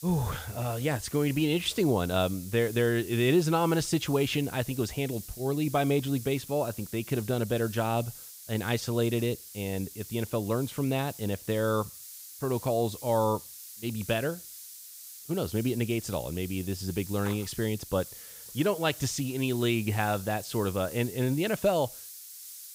oh uh, yeah, it's going to be an interesting one um, there it is an ominous situation. I think it was handled poorly by Major League Baseball. I think they could have done a better job and isolated it and if the NFL learns from that and if their protocols are maybe better who knows maybe it negates it all and maybe this is a big learning experience but you don't like to see any league have that sort of a and, and in the nfl